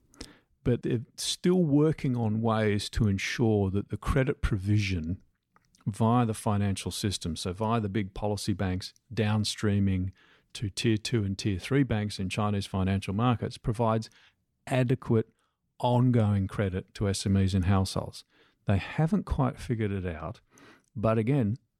But they're still working on ways to ensure that the credit provision via the financial system, so via the big policy banks downstreaming to tier two and tier three banks in Chinese financial markets, provides adequate ongoing credit to SMEs and households. They haven't quite figured it out. But again,